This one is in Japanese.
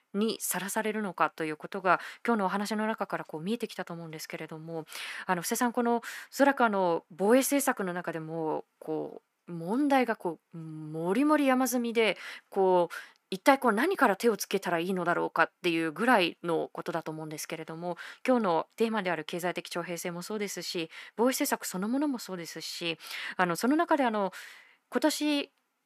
にさらされるのかということが今日のお話の中からこう見えてきたと思うんですけれどもあの布施さん、この恐らく防衛政策の中でもこう問題がこうもりもり山積みで。こう一体こう何から手をつけたらいいのだろうかっていうぐらいのことだと思うんですけれども、今日のテーマである経済的徴兵制もそうですし、防衛政策そのものもそうですし、あのその中であの今年